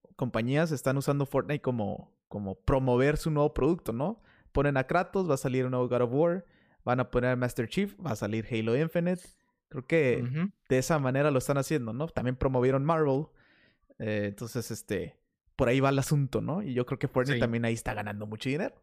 compañías, están usando Fortnite como, como promover su nuevo producto, ¿no? Ponen a Kratos, va a salir un nuevo God of War. Van a poner a Master Chief, va a salir Halo Infinite. Creo que uh-huh. de esa manera lo están haciendo, ¿no? También promovieron Marvel. Eh, entonces, este por ahí va el asunto, ¿no? Y yo creo que Fortnite sí. también ahí está ganando mucho dinero.